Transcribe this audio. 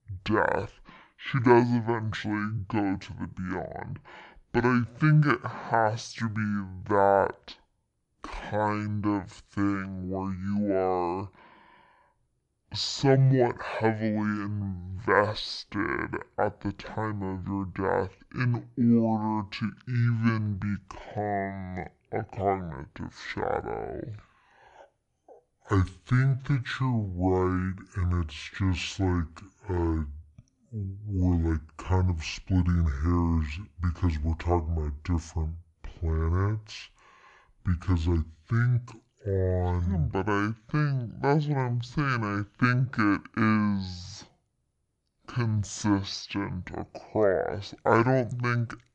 death. She does eventually go to the beyond. But I think it has to be that kind of thing where you are somewhat heavily invested at the time of your death in order to even become a cognitive shadow i think that you're right and it's just like uh, we're like kind of splitting hairs because we're talking about different planets because i think on yeah, but i think that's what i'm saying i think it is consistent across i don't think